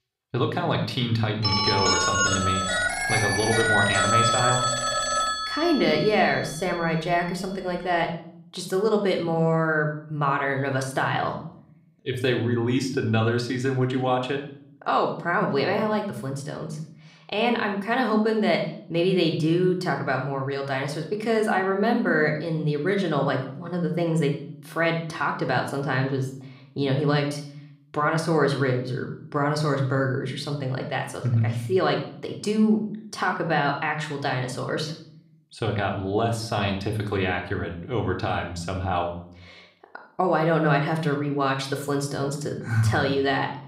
it looked kind of like teen titans go or something to me like a little bit more anime style kinda yeah or samurai jack or something like that just a little bit more modern of a style if they released another season would you watch it oh probably i, mean, I like the flintstones and i'm kind of hoping that maybe they do talk about more real dinosaurs because i remember in the original like one of the things they Fred talked about sometimes was, you know, he liked brontosaurus ribs or brontosaurus burgers or something like that. So it's mm-hmm. like I feel like they do talk about actual dinosaurs. So it got less scientifically accurate over time somehow. Oh, I don't know. I'd have to re watch the Flintstones to tell you that.